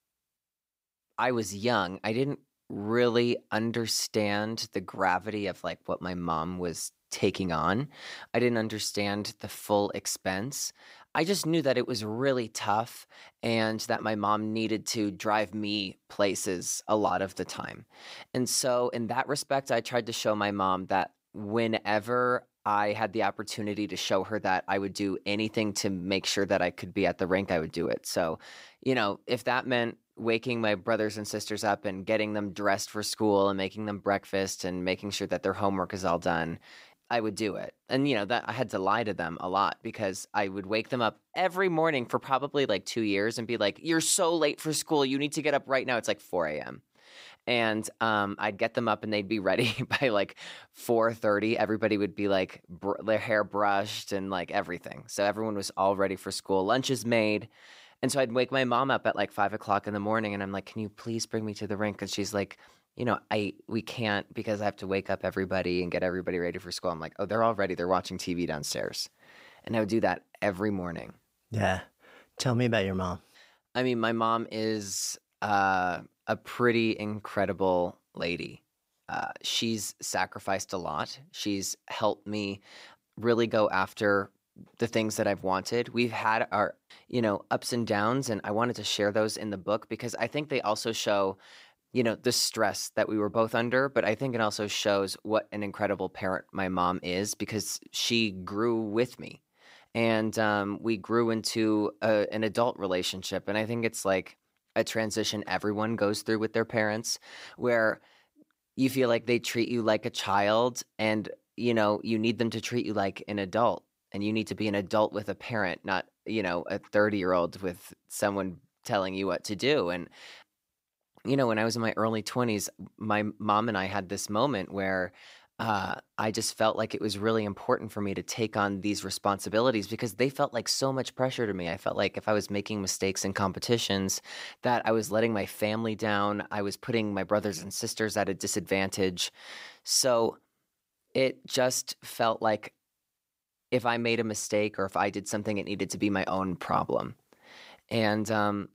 i was young i didn't really understand the gravity of like what my mom was taking on i didn't understand the full expense I just knew that it was really tough and that my mom needed to drive me places a lot of the time. And so in that respect I tried to show my mom that whenever I had the opportunity to show her that I would do anything to make sure that I could be at the rink I would do it. So, you know, if that meant waking my brothers and sisters up and getting them dressed for school and making them breakfast and making sure that their homework is all done, i would do it and you know that i had to lie to them a lot because i would wake them up every morning for probably like two years and be like you're so late for school you need to get up right now it's like 4 a.m and um, i'd get them up and they'd be ready by like 4.30. everybody would be like br- their hair brushed and like everything so everyone was all ready for school lunch is made and so I'd wake my mom up at like five o'clock in the morning, and I'm like, "Can you please bring me to the rink?" And she's like, "You know, I we can't because I have to wake up everybody and get everybody ready for school." I'm like, "Oh, they're all ready. They're watching TV downstairs." And I would do that every morning. Yeah, tell me about your mom. I mean, my mom is uh, a pretty incredible lady. Uh, she's sacrificed a lot. She's helped me really go after the things that I've wanted. We've had our, you know, ups and downs and I wanted to share those in the book because I think they also show, you know, the stress that we were both under, but I think it also shows what an incredible parent my mom is because she grew with me. And um we grew into a, an adult relationship and I think it's like a transition everyone goes through with their parents where you feel like they treat you like a child and you know, you need them to treat you like an adult and you need to be an adult with a parent not you know a 30 year old with someone telling you what to do and you know when i was in my early 20s my mom and i had this moment where uh, i just felt like it was really important for me to take on these responsibilities because they felt like so much pressure to me i felt like if i was making mistakes in competitions that i was letting my family down i was putting my brothers and sisters at a disadvantage so it just felt like if i made a mistake or if i did something it needed to be my own problem and um,